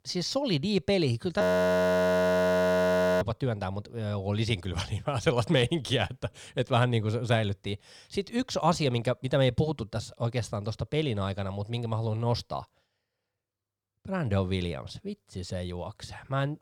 Siis solidi peli. Kyllä täytyy jopa työntää, mutta olisin kyllä niin vähän sellaista meinkiä, että, että vähän niin kuin säilyttiin. Sitten yksi asia, minkä, mitä me ei puhuttu tässä oikeastaan tuosta pelin aikana, mutta minkä mä haluan nostaa. Brandon Williams, vitsi se juokse. Mä en,